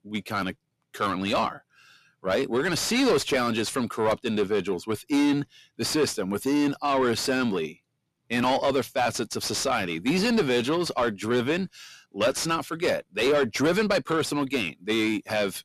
we kind of currently are, right? We're going to see those challenges from corrupt individuals within the system, within our assembly, and all other facets of society. These individuals are driven. Let's not forget, they are driven by personal gain. They have,